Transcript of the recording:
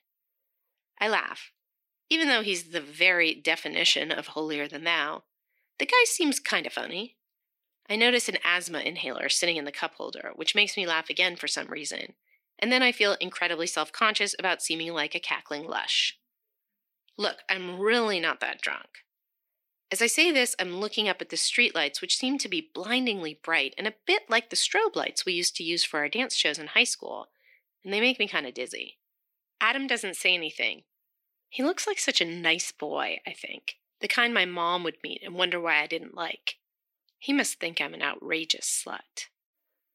I laugh. Even though he's the very definition of holier than thou, the guy seems kinda of funny. I notice an asthma inhaler sitting in the cup holder, which makes me laugh again for some reason. And then I feel incredibly self-conscious about seeming like a cackling lush. Look, I'm really not that drunk. As I say this, I'm looking up at the streetlights, which seem to be blindingly bright and a bit like the strobe lights we used to use for our dance shows in high school, and they make me kind of dizzy. Adam doesn't say anything. He looks like such a nice boy, I think. The kind my mom would meet and wonder why I didn't like. He must think I'm an outrageous slut.